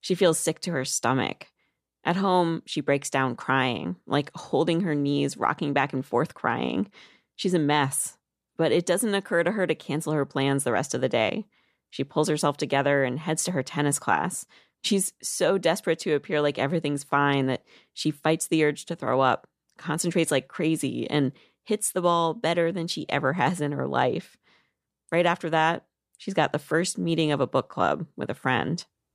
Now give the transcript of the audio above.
She feels sick to her stomach. At home, she breaks down crying, like holding her knees, rocking back and forth, crying. She's a mess, but it doesn't occur to her to cancel her plans the rest of the day. She pulls herself together and heads to her tennis class. She's so desperate to appear like everything's fine that she fights the urge to throw up, concentrates like crazy, and hits the ball better than she ever has in her life. Right after that, she's got the first meeting of a book club with a friend.